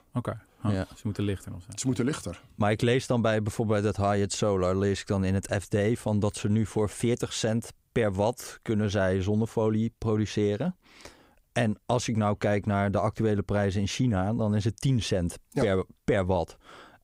Oké. Okay. Oh, ja. Ze moeten lichter dan, Ze moeten lichter. Maar ik lees dan bij bijvoorbeeld het Hyatt Solar... lees ik dan in het FD... Van dat ze nu voor 40 cent per watt... kunnen zij zonnefolie produceren. En als ik nou kijk naar de actuele prijzen in China... dan is het 10 cent ja. per, per watt.